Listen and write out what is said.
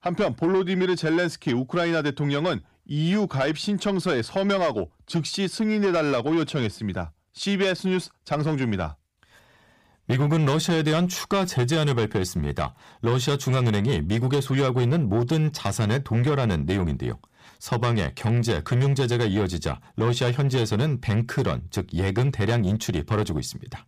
한편 볼로디미르 젤렌스키 우크라이나 대통령은 EU 가입 신청서에 서명하고 즉시 승인해달라고 요청했습니다. CBS 뉴스 장성주입니다. 미국은 러시아에 대한 추가 제재안을 발표했습니다. 러시아 중앙은행이 미국에 소유하고 있는 모든 자산을 동결하는 내용인데요. 서방의 경제, 금융 제재가 이어지자 러시아 현지에서는 뱅크런, 즉 예금 대량 인출이 벌어지고 있습니다.